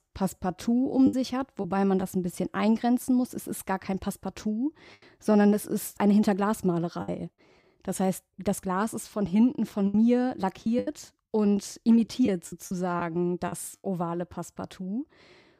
Passepartout um sich hat, wobei man das ein bisschen eingrenzen muss. Es ist gar kein Passepartout, sondern es ist eine Hinterglasmalerei. Das heißt, das Glas ist von hinten von mir lackiert und imitiert sozusagen das ovale Passepartout.